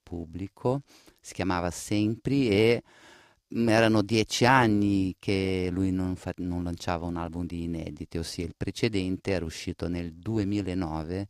pubblico, si chiamava Sempre, e mh, erano dieci anni che lui non, fa- non lanciava un album di inedite, ossia il precedente era uscito nel 2009,